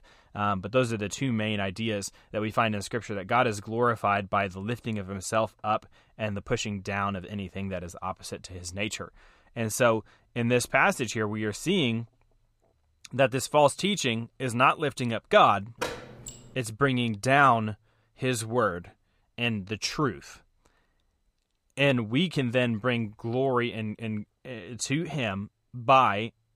um, but those are the two main ideas that we find in Scripture that God is glorified by the lifting of Himself up and the pushing down of anything that is opposite to His nature. And so, in this passage here, we are seeing that this false teaching is not lifting up God; it's bringing down His Word and the truth. And we can then bring glory and and to him by